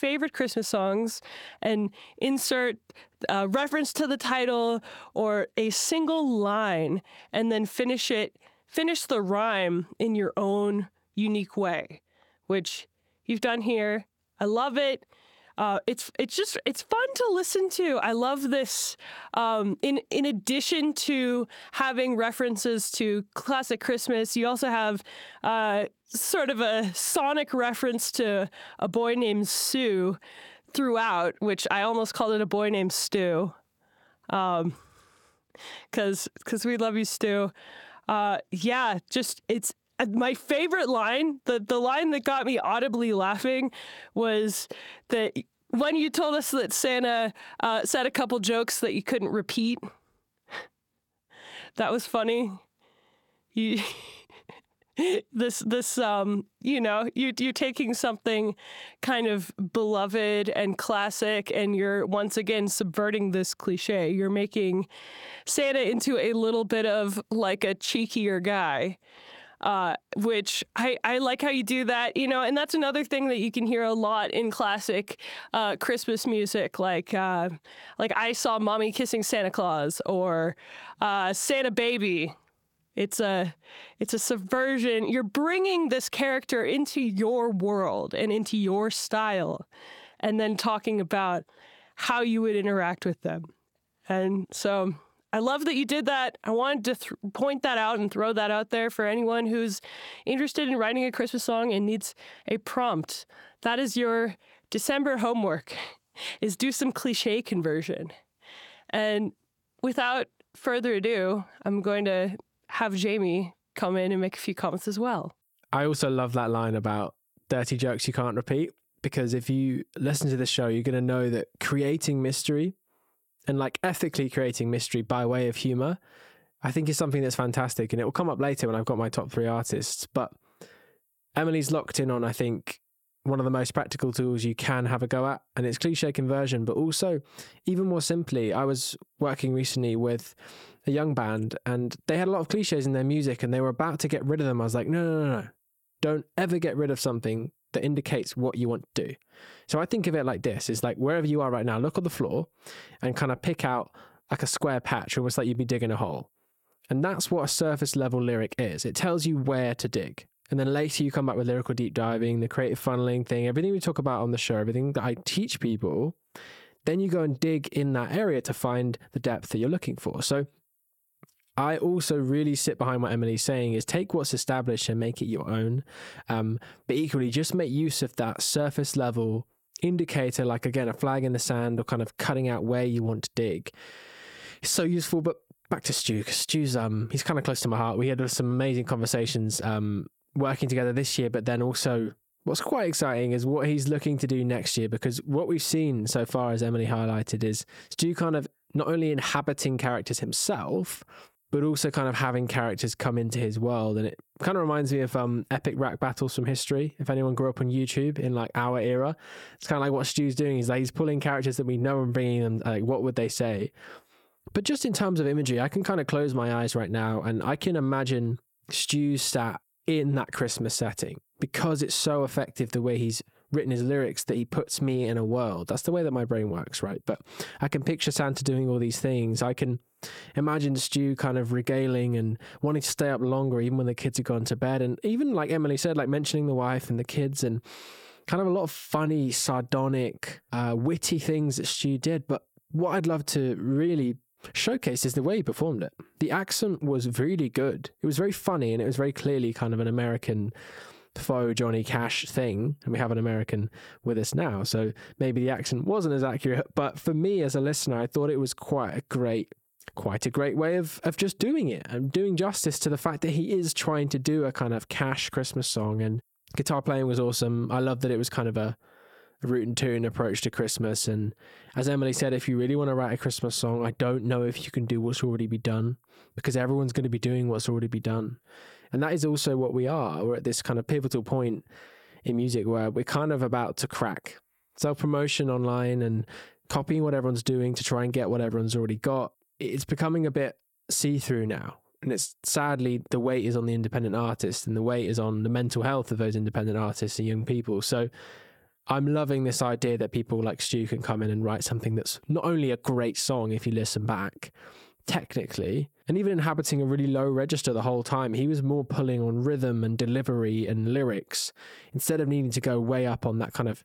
Christmas songs and insert a reference to the title or a single line and then finish it, finish the rhyme in your own unique way, which you've done here. I love it. Uh, it's it's just it's fun to listen to. I love this um, in in addition to having references to classic Christmas, you also have uh, sort of a sonic reference to a boy named Sue throughout, which I almost called it a boy named Stu because um, we love you, Stu. Uh, yeah, just it's uh, my favorite line the the line that got me audibly laughing was. That when you told us that Santa uh, said a couple jokes that you couldn't repeat, that was funny. You this, this um, you know you you're taking something kind of beloved and classic, and you're once again subverting this cliche. You're making Santa into a little bit of like a cheekier guy. Uh, which I, I like how you do that, you know, and that's another thing that you can hear a lot in classic uh, Christmas music. like uh, like I saw Mommy kissing Santa Claus or uh, Santa Baby. It's a It's a subversion. You're bringing this character into your world and into your style and then talking about how you would interact with them. And so, I love that you did that. I wanted to th- point that out and throw that out there for anyone who's interested in writing a Christmas song and needs a prompt. That is your December homework is do some cliché conversion. And without further ado, I'm going to have Jamie come in and make a few comments as well. I also love that line about dirty jokes you can't repeat because if you listen to this show, you're going to know that creating mystery and like ethically creating mystery by way of humor, I think is something that's fantastic. And it will come up later when I've got my top three artists. But Emily's locked in on, I think, one of the most practical tools you can have a go at. And it's cliche conversion. But also, even more simply, I was working recently with a young band and they had a lot of cliches in their music and they were about to get rid of them. I was like, no, no, no, no. Don't ever get rid of something that indicates what you want to do. So I think of it like this: It's like wherever you are right now. Look on the floor, and kind of pick out like a square patch, almost like you'd be digging a hole. And that's what a surface level lyric is. It tells you where to dig. And then later you come back with lyrical deep diving, the creative funneling thing, everything we talk about on the show, everything that I teach people. Then you go and dig in that area to find the depth that you're looking for. So I also really sit behind what Emily's saying: is take what's established and make it your own, um, but equally just make use of that surface level. Indicator, like again, a flag in the sand or kind of cutting out where you want to dig. It's so useful. But back to Stu, because Stu's, um, he's kind of close to my heart. We had some amazing conversations, um, working together this year. But then also, what's quite exciting is what he's looking to do next year. Because what we've seen so far, as Emily highlighted, is Stu kind of not only inhabiting characters himself, but also kind of having characters come into his world and it. Kind of reminds me of um, epic rack battles from history. If anyone grew up on YouTube in like our era, it's kind of like what Stu's doing. Is like, he's pulling characters that we know and bringing them. Like, what would they say? But just in terms of imagery, I can kind of close my eyes right now and I can imagine Stu's sat in that Christmas setting because it's so effective the way he's written his lyrics that he puts me in a world. That's the way that my brain works, right? But I can picture Santa doing all these things. I can. Imagine Stu kind of regaling and wanting to stay up longer, even when the kids had gone to bed. And even like Emily said, like mentioning the wife and the kids and kind of a lot of funny, sardonic, uh, witty things that Stu did. But what I'd love to really showcase is the way he performed it. The accent was really good, it was very funny, and it was very clearly kind of an American faux Johnny Cash thing. And we have an American with us now. So maybe the accent wasn't as accurate. But for me as a listener, I thought it was quite a great. Quite a great way of, of just doing it and doing justice to the fact that he is trying to do a kind of cash Christmas song. And guitar playing was awesome. I love that it was kind of a root and tune approach to Christmas. And as Emily said, if you really want to write a Christmas song, I don't know if you can do what's already be done because everyone's going to be doing what's already be done. And that is also what we are. We're at this kind of pivotal point in music where we're kind of about to crack self so promotion online and copying what everyone's doing to try and get what everyone's already got. It's becoming a bit see through now, and it's sadly the weight is on the independent artists, and the weight is on the mental health of those independent artists and young people. So, I'm loving this idea that people like Stu can come in and write something that's not only a great song if you listen back, technically, and even inhabiting a really low register the whole time. He was more pulling on rhythm and delivery and lyrics instead of needing to go way up on that kind of